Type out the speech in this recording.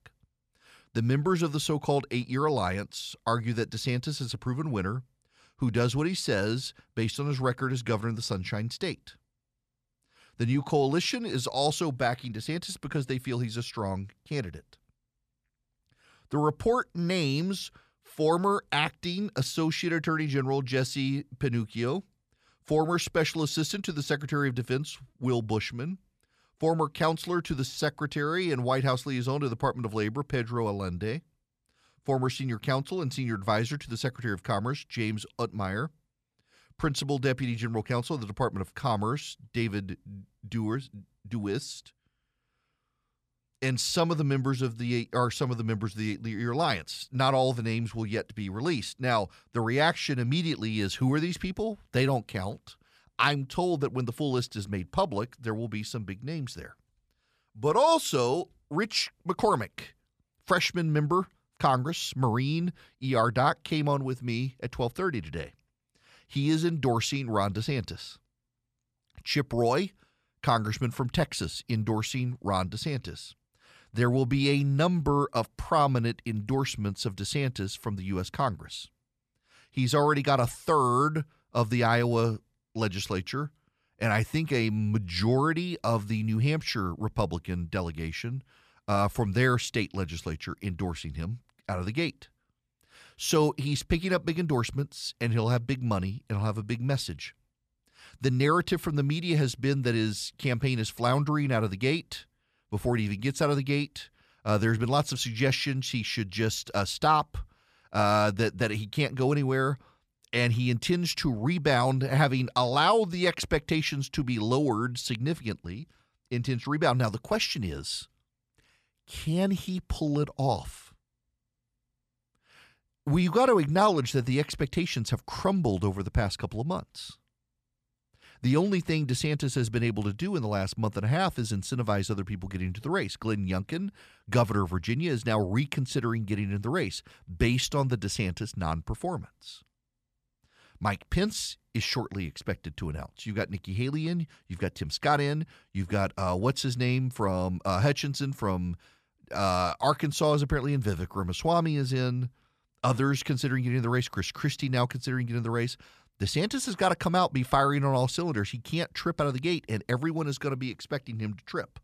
the members of the so-called eight-year alliance argue that desantis is a proven winner who does what he says based on his record as governor of the sunshine state the new coalition is also backing desantis because they feel he's a strong candidate the report names former acting associate attorney general jesse panuccio former special assistant to the secretary of defense will bushman Former counselor to the secretary and White House liaison to the Department of Labor, Pedro Allende. former senior counsel and senior advisor to the Secretary of Commerce, James Utmeyer; principal deputy general counsel of the Department of Commerce, David Duist, and some of the members of the are some of the members of the alliance. Not all the names will yet be released. Now the reaction immediately is, "Who are these people? They don't count." i'm told that when the full list is made public there will be some big names there but also rich mccormick freshman member of congress marine e r doc came on with me at 1230 today he is endorsing ron desantis. chip roy congressman from texas endorsing ron desantis there will be a number of prominent endorsements of desantis from the u s congress he's already got a third of the iowa. Legislature, and I think a majority of the New Hampshire Republican delegation uh, from their state legislature endorsing him out of the gate. So he's picking up big endorsements, and he'll have big money and he'll have a big message. The narrative from the media has been that his campaign is floundering out of the gate before it even gets out of the gate. Uh, there's been lots of suggestions he should just uh, stop, uh, that, that he can't go anywhere. And he intends to rebound, having allowed the expectations to be lowered significantly. Intends to rebound. Now the question is, can he pull it off? We've well, got to acknowledge that the expectations have crumbled over the past couple of months. The only thing DeSantis has been able to do in the last month and a half is incentivize other people getting into the race. Glenn Youngkin, governor of Virginia, is now reconsidering getting in the race based on the DeSantis non-performance. Mike Pence is shortly expected to announce. You've got Nikki Haley in. You've got Tim Scott in. You've got uh, what's his name from uh, Hutchinson from uh, Arkansas is apparently in. Vivek Ramaswamy is in. Others considering getting in the race. Chris Christie now considering getting in the race. Desantis has got to come out, and be firing on all cylinders. He can't trip out of the gate, and everyone is going to be expecting him to trip.